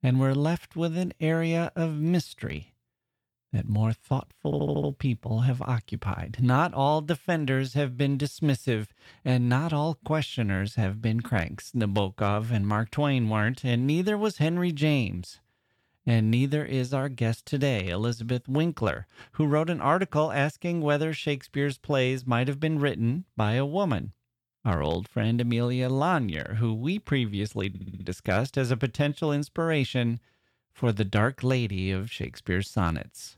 and we're left with an area of mystery. That more thoughtful people have occupied. Not all defenders have been dismissive, and not all questioners have been cranks. Nabokov and Mark Twain weren't, and neither was Henry James, and neither is our guest today, Elizabeth Winkler, who wrote an article asking whether Shakespeare's plays might have been written by a woman. Our old friend Amelia Lanyer, who we previously discussed as a potential inspiration for the Dark Lady of Shakespeare's sonnets.